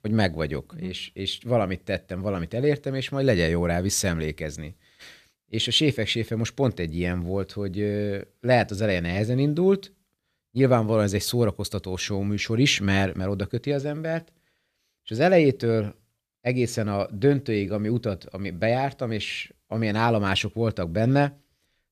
hogy megvagyok, uh-huh. és, és valamit tettem, valamit elértem, és majd legyen jó rá visszaemlékezni. És a séfek séfe most pont egy ilyen volt, hogy lehet az elején ezen indult, nyilvánvalóan ez egy szórakoztató show műsor is, mert, mert oda köti az embert, és az elejétől egészen a döntőig, ami utat, ami bejártam, és amilyen állomások voltak benne,